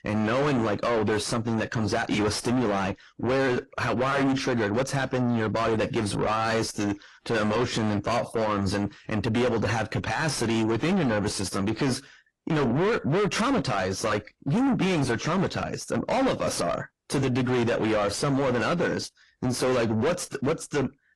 and knowing like oh there's something that comes at you a stimuli where how, why are you triggered what's happening in your body that gives rise to to emotion and thought forms and and to be able to have capacity within your nervous system because you know we're we're traumatized like human beings are traumatized I mean, all of us are to the degree that we are some more than others and so like what's the, what's the